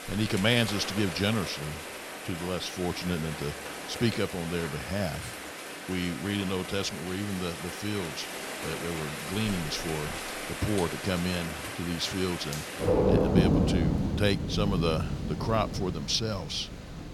and He commands us to give generously to the less fortunate and to speak up on their behalf. We read in the old testament where even the the fields that there were gleanings for the poor to come in to these fields and and be able to take some of the, the crop for themselves